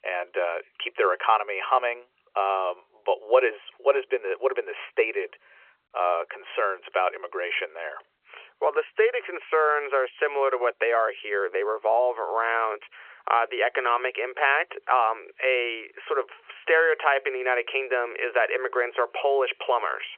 and uh, keep their economy humming. Um, but what is what has been the, what have been the stated uh, concerns about immigration there? Well, the stated concerns are similar to what they are here. They revolve around uh, the economic impact. Um, a sort of stereotype in the United Kingdom is that immigrants are Polish plumbers,